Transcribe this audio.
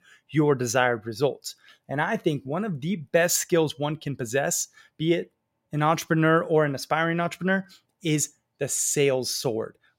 your desired results and i think one of the best skills one can possess be it an entrepreneur or an aspiring entrepreneur is the sales sword.